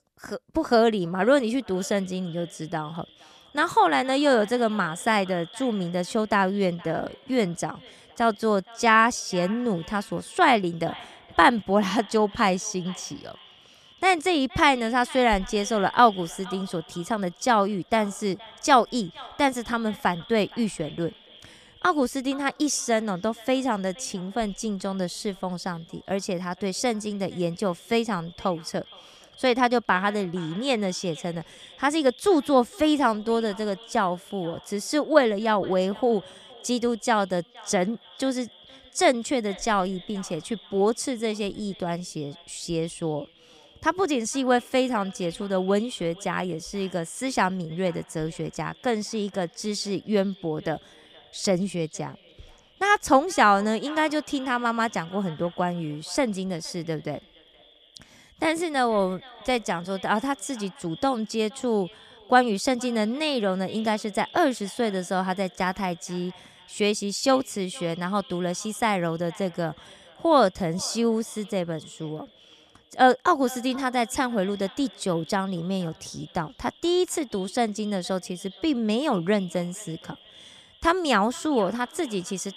不合理嘛？如果你去读圣经，你就知道哈、哦。那后来呢？又有这个马赛的著名的修大院的院长叫做加贤努，他所率领的半伯拉修派兴起哦。但这一派呢，他虽然接受了奥古斯丁所提倡的教育，但是教义，但是他们反对预选论。奥古斯丁他一生呢、哦，都非常的勤奋尽忠的侍奉上帝，而且他对圣经的研究非常透彻。所以他就把他的理念呢写成了，他是一个著作非常多的这个教父、哦，只是为了要维护基督教的整，就是正确的教义，并且去驳斥这些异端邪邪说。他不仅是一位非常杰出的文学家，也是一个思想敏锐的哲学家，更是一个知识渊博的神学家。那他从小呢，应该就听他妈妈讲过很多关于圣经的事，对不对？但是呢，我在讲说，啊，他自己主动接触关于圣经的内容呢，应该是在二十岁的时候，他在迦太基学习修辞学，然后读了西塞柔的这个《霍尔腾西乌斯》这本书、哦。呃，奥古斯丁他在《忏悔录》的第九章里面有提到，他第一次读圣经的时候，其实并没有认真思考。他描述哦，他自己其实